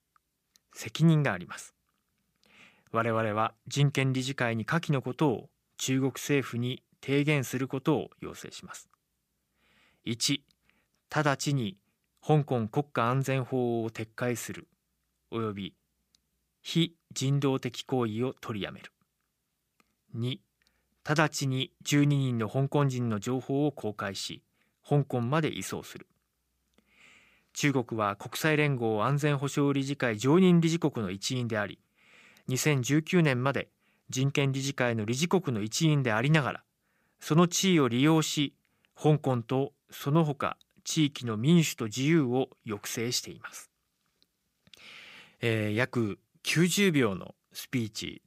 。責任があります。我々は人権理事会に下記のことを中国政府に提言することを要請します。1、直ちに香港国家安全法を撤回する、および非人道的行為を取りやめる。2、直ちに12人の香港人の情報を公開し、香港まで移送する中国は国際連合安全保障理事会常任理事国の一員であり2019年まで人権理事会の理事国の一員でありながらその地位を利用し香港とその他地域の民主と自由を抑制しています、えー、約90秒のスピーチ